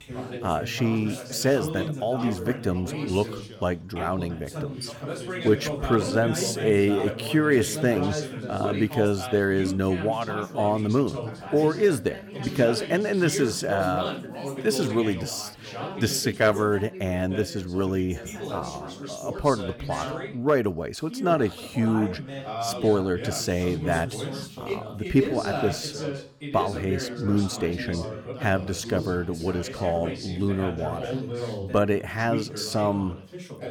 she says that all these victims look like drowning victims, which presents a, a curious thing uh, because there is no water on the moon or is there because and then this is uh, this is really dis- discovered and this is really uh, a part of the plot right away so it's not a huge spoiler to say that uh, the people at this Balhae moon station have discovered what is called lunar water but it has some